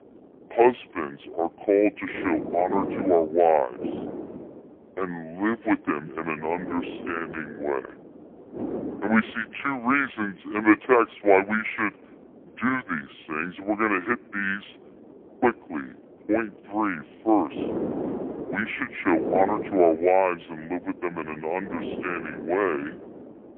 Husbands are called to show honor to our wives and live with them in an understanding way. And we see two reasons in the text why we should do these things. We're gonna hit these quickly. Point three first, we should show honor to our wives and live with them in an understanding way.